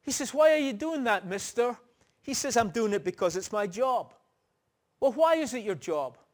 He says, why are you doing that, mister? He says, I'm doing it because it's my job. Well, why is it your job?